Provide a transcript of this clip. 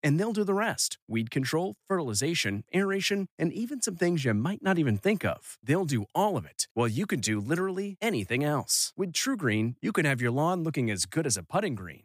and they'll do the rest: weed control, fertilization, aeration, and even some things you might not even think of. They'll do all of it, while well, you can do literally anything else. With True Green, you can have your lawn looking as good as a putting green.